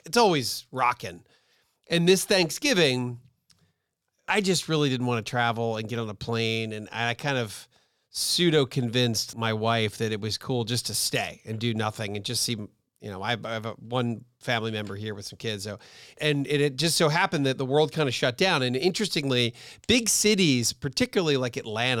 it's always rocking and this thanksgiving i just really didn't want to travel and get on a plane and i kind of pseudo convinced my wife that it was cool just to stay and do nothing and just see you know i have one family member here with some kids so and it just so happened that the world kind of shut down and interestingly big cities particularly like